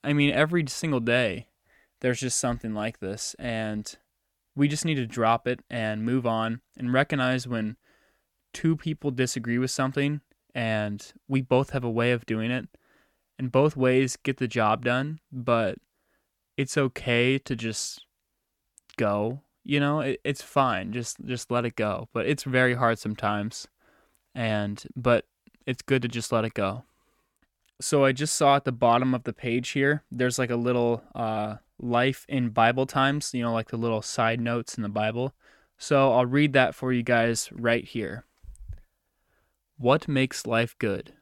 I mean, every single day there's just something like this. And we just need to drop it and move on and recognize when two people disagree with something and we both have a way of doing it and both ways get the job done but it's okay to just go you know it, it's fine just just let it go but it's very hard sometimes and but it's good to just let it go so i just saw at the bottom of the page here there's like a little uh life in bible times you know like the little side notes in the bible so i'll read that for you guys right here what makes life good